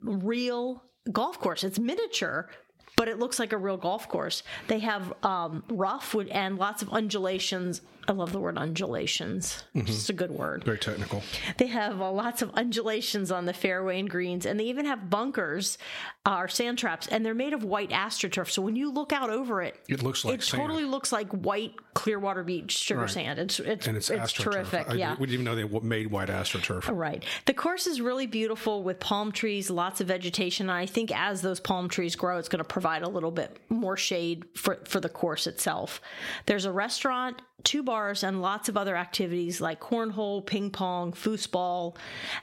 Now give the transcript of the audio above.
real golf course. It's miniature but it looks like a real golf course they have um, rough wood and lots of undulations i love the word undulations it's mm-hmm. a good word very technical they have uh, lots of undulations on the fairway and greens and they even have bunkers uh, or sand traps and they're made of white astroturf so when you look out over it it looks like it sand. totally looks like white Clearwater Beach Sugar right. Sand. It's, it's, and it's, it's terrific. Yeah. I, we didn't even know they made white astroturf. Right. The course is really beautiful with palm trees, lots of vegetation. And I think as those palm trees grow, it's going to provide a little bit more shade for, for the course itself. There's a restaurant, two bars, and lots of other activities like cornhole, ping pong, foosball.